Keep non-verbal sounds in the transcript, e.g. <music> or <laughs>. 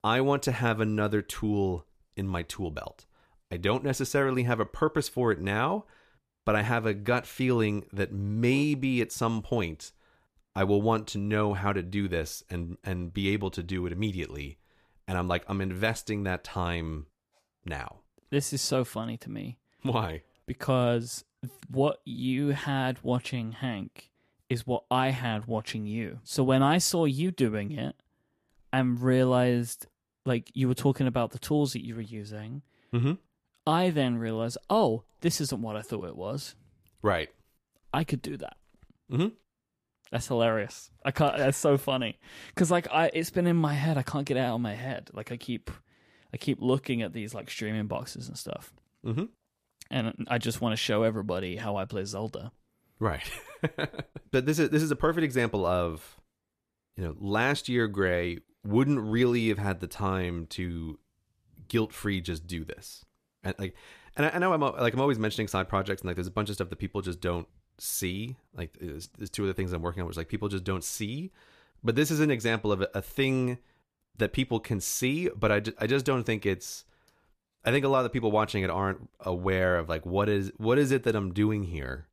I want to have another tool in my tool belt. I don't necessarily have a purpose for it now, but I have a gut feeling that maybe at some point, I will want to know how to do this and, and be able to do it immediately. And I'm like, I'm investing that time now. This is so funny to me. Why? Because what you had watching Hank is what I had watching you. So when I saw you doing it and realized, like, you were talking about the tools that you were using, mm-hmm. I then realized, oh, this isn't what I thought it was. Right. I could do that. Mm hmm. That's hilarious. I can't. That's so funny, because like I, it's been in my head. I can't get it out of my head. Like I keep, I keep looking at these like streaming boxes and stuff, mm-hmm. and I just want to show everybody how I play Zelda. Right. <laughs> but this is this is a perfect example of, you know, last year Gray wouldn't really have had the time to guilt-free just do this, and like, and I, I know I'm like I'm always mentioning side projects, and like there's a bunch of stuff that people just don't. See, like, there's two other things I'm working on, which is like people just don't see. But this is an example of a, a thing that people can see, but I, I just don't think it's. I think a lot of the people watching it aren't aware of like, what is what is it that I'm doing here?